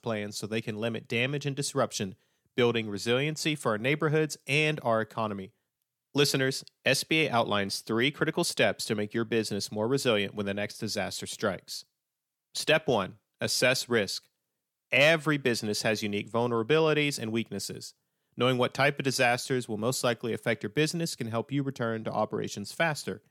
plans so they can limit damage and disruption, building resiliency for our neighborhoods and our economy. Listeners, SBA outlines three critical steps to make your business more resilient when the next disaster strikes. Step one, assess risk. Every business has unique vulnerabilities and weaknesses. Knowing what type of disasters will most likely affect your business can help you return to operations faster.